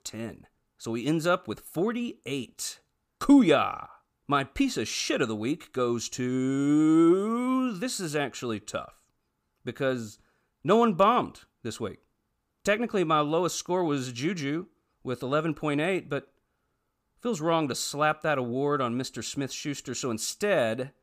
10. So he ends up with 48. Kooya! My piece of shit of the week goes to. This is actually tough, because no one bombed this week. Technically, my lowest score was Juju with 11.8, but feels wrong to slap that award on Mr. Smith Schuster. So instead,